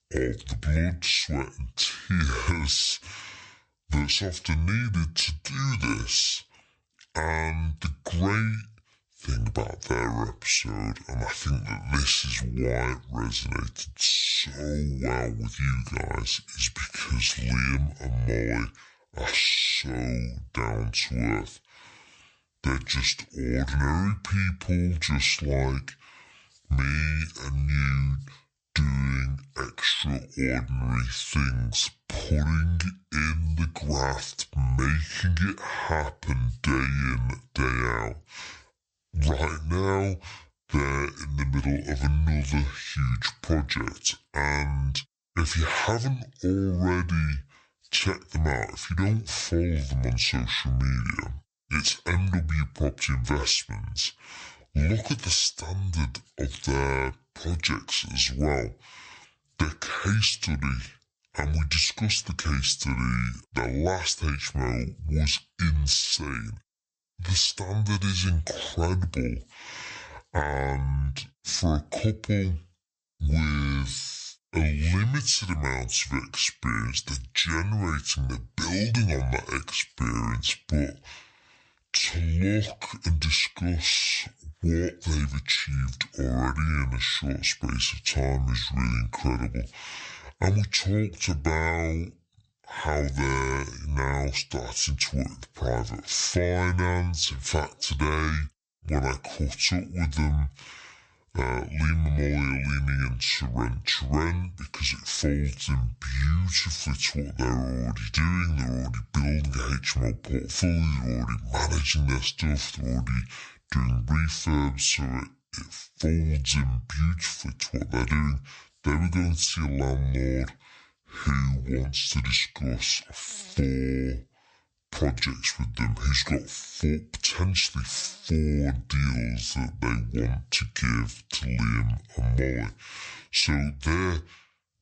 of the blood, sweat, and tears that's often needed to do this. And the great thing about their episode, and I think that this is why it resonated so well with you guys, is because Liam and Molly are so down to earth. They're just ordinary people, just like me and you, doing extraordinary things, putting in the graft, making it happen day in, day out. Right now, they're in the middle of another huge project. And if you haven't already checked them out, if you don't follow them on social media, it's MW Property Investments. Look at the standard of their projects as well. Their case study, and we discussed the case study, their last HMO was insane. The standard is incredible. And for a couple, with a limited amount of experience, they're generating, they're building on that experience, but to look and discuss what they've achieved already in a short space of time is really incredible. And we talked about how they're now starting to work with private finance. In fact, today when I caught up with them, Uh, Liam and Molly are leaning into rent to rent because it folds in beautifully to what they're already doing. They're already building a HMO portfolio. They're already managing their stuff. They're already doing refurbs. So it it folds in beautifully to what they're doing. They were going to see a landlord who wants to discuss four projects with them, who's got potentially four deals that they want to give to Liam and Molly. So they're